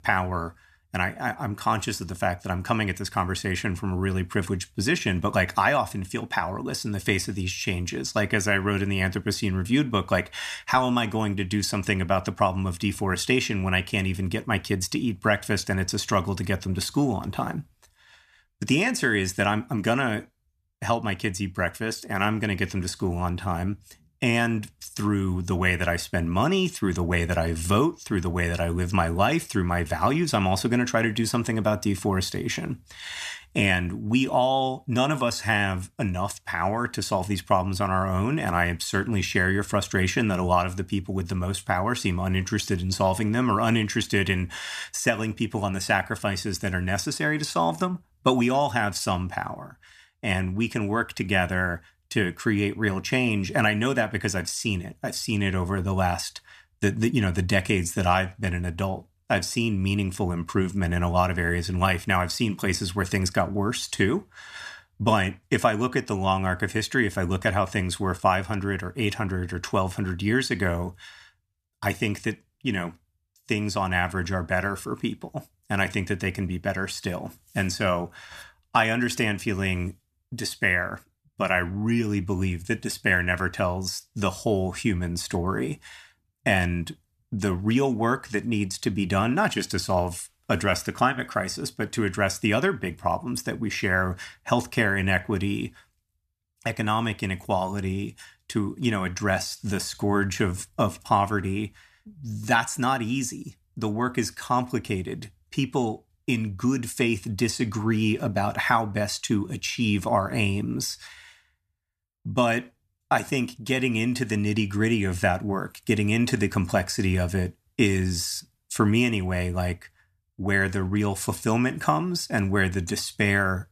power and I, I, i'm conscious of the fact that i'm coming at this conversation from a really privileged position but like i often feel powerless in the face of these changes like as i wrote in the anthropocene reviewed book like how am i going to do something about the problem of deforestation when i can't even get my kids to eat breakfast and it's a struggle to get them to school on time but the answer is that i'm, I'm going to help my kids eat breakfast and i'm going to get them to school on time and through the way that I spend money, through the way that I vote, through the way that I live my life, through my values, I'm also going to try to do something about deforestation. And we all, none of us have enough power to solve these problems on our own. And I certainly share your frustration that a lot of the people with the most power seem uninterested in solving them or uninterested in selling people on the sacrifices that are necessary to solve them. But we all have some power and we can work together to create real change and I know that because I've seen it I've seen it over the last the, the you know the decades that I've been an adult I've seen meaningful improvement in a lot of areas in life now I've seen places where things got worse too but if I look at the long arc of history if I look at how things were 500 or 800 or 1200 years ago I think that you know things on average are better for people and I think that they can be better still and so I understand feeling despair but i really believe that despair never tells the whole human story and the real work that needs to be done not just to solve address the climate crisis but to address the other big problems that we share healthcare inequity economic inequality to you know address the scourge of, of poverty that's not easy the work is complicated people in good faith disagree about how best to achieve our aims but i think getting into the nitty-gritty of that work getting into the complexity of it is for me anyway like where the real fulfillment comes and where the despair